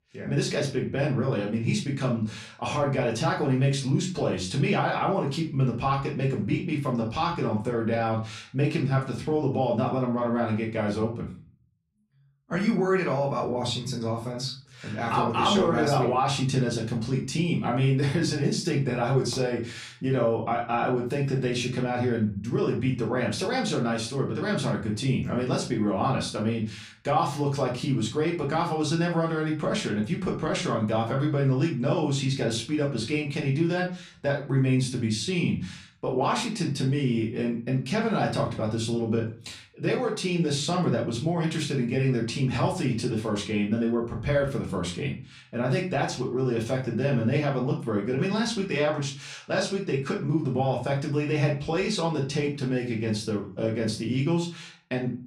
I mean, this guy's Big Ben, really. I mean, he's become a hard guy to tackle and he makes loose plays. To me, I, I want to Keep him in the pocket, make him beat me from the pocket on third down, make him have to throw the ball, not let him run around and get guys open. Are you worried at all about Washington's offense? after what I'm showed worried last week? about Washington as a complete team. I mean, there's an instinct that I would say, you know, I, I would think that they should come out here and really beat the Rams. The Rams are a nice story, but the Rams aren't a good team. Yeah. I mean, let's be real honest. I mean, Goff looked like he was great, but Goff was never under any pressure. And if you put pressure on Goff, everybody in the league knows he's got to speed up his game. Can he do that? That remains to be seen. But Washington, to me, and, and Kevin and I talked about this a little bit. They were a team this summer that was more interested in getting their team healthy to the first game than they were prepared for the first game. And I think that's what really affected them. And they haven't looked very good. I mean, last week they averaged last week they couldn't move the ball effectively. They had plays on the tape to make against the against the Eagles, and